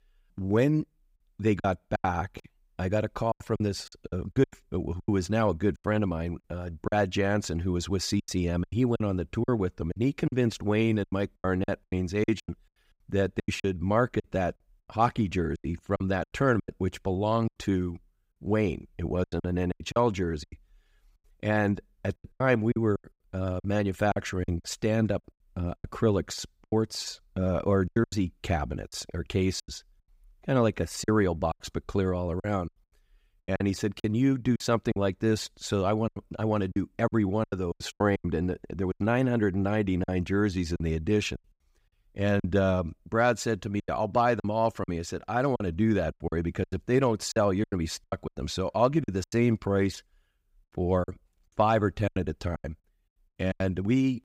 when they got back i got a call from this uh, good who is now a good friend of mine uh, brad jansen who was with ccm and he went on the tour with them and he convinced wayne and mike barnett wayne's agent that they should market that Hockey jersey from that tournament, which belonged to Wayne. It wasn't an NHL jersey. And at the time, we were uh, manufacturing stand-up uh, acrylic sports uh, or jersey cabinets or cases, kind of like a cereal box, but clear all around. And he said, "Can you do something like this?" So I want to. I want to do every one of those framed. And there was 999 jerseys in the edition. And um, Brad said to me, "I'll buy them all from me." I said, "I don't want to do that for you because if they don't sell, you're going to be stuck with them. So I'll give you the same price for five or ten at a time." And we